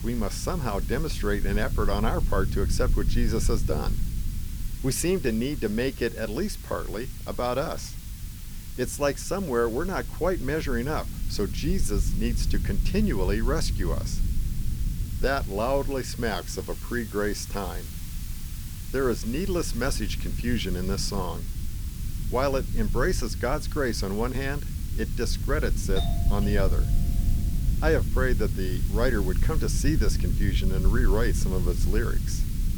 we must somehow demonstrate an effort on our part to accept what Jesus has done. We seem to need to make it, at least partly, about us. It's like somewhere we're not quite measuring up, so Jesus needs to continually rescue us. That loudly smacks of a pre grace time. There is needless message confusion in this song. While it embraces God's grace on one hand, it discredits it on the other. I have prayed that the writer would come to see this confusion and rewrite some of his lyrics.